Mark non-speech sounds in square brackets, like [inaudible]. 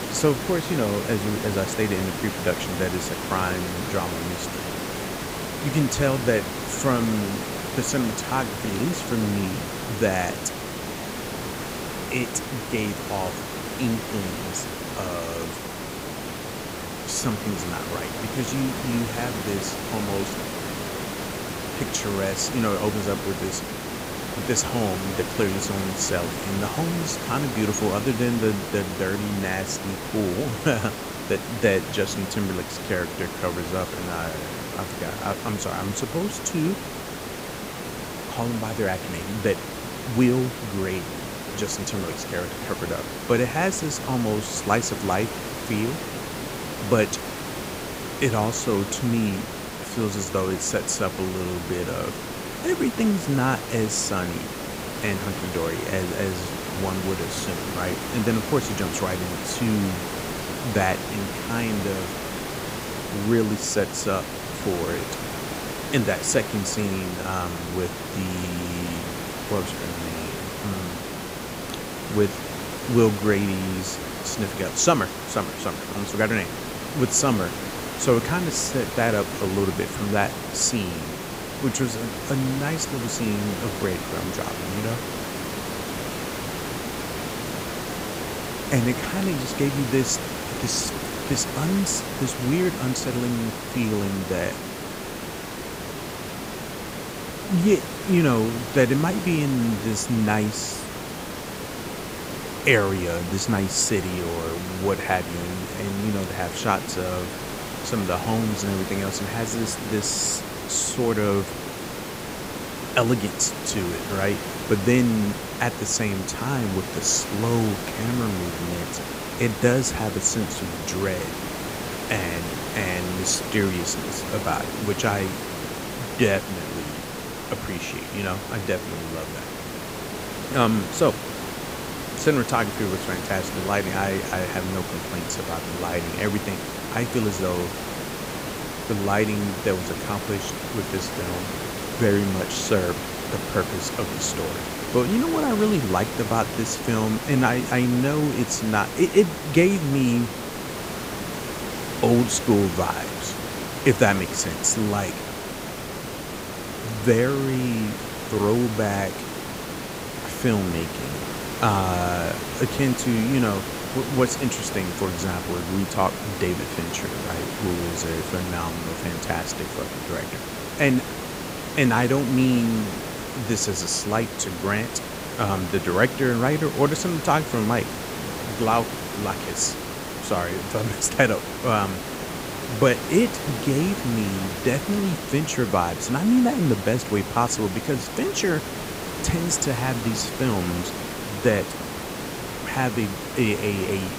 So, of course, you know, as as I stated in the pre production, that it's a crime drama mystery. You can tell that from the cinematography, at least for me, that it gave off inklings. Of something's not right because you you have this almost picturesque you know it opens up with this with this home that clearly someone is selling and the home is kind of beautiful other than the the dirty nasty pool [laughs] that that Justin Timberlake's character covers up and I I forgot I, I'm sorry I'm supposed to call him by their actor name that Will Grady. Justin Timberlake's character covered up. But it has this almost slice of life feel, but it also to me feels as though it sets up a little bit of everything's not as sunny and hunky-dory as, as one would assume, right? And then of course it jumps right into that and kind of really sets up for it in that second scene, um, with the what was her name? Mm. With Will Grady's sniff out Summer, Summer, Summer. Almost forgot her name. With summer. So it kinda set that up a little bit from that scene, which was an, a nice little scene of breadcrumb dropping, you know? And it kinda just gave you this this this un, this weird unsettling feeling that you, you know, that it might be in this nice area this nice city or what have you and, and you know they have shots of some of the homes and everything else and has this this sort of elegance to it right but then at the same time with the slow camera movements it does have a sense of dread and and mysteriousness about it which i definitely appreciate you know i definitely love that um so Cinematography was fantastic. The lighting, I I have no complaints about the lighting, everything. I feel as though the lighting that was accomplished with this film very much served the purpose of the story. But you know what I really liked about this film? And I, I know it's not it, it gave me old school vibes, if that makes sense. Like very throwback filmmaking uh akin to you know what's interesting for example if we talk david fincher right who is a phenomenal fantastic fucking director and and i don't mean this as a slight to grant um the director and writer or the cinematographer mike glaucus sorry if i messed that up um but it gave me definitely fincher vibes and i mean that in the best way possible because fincher tends to have these films that have a a, a a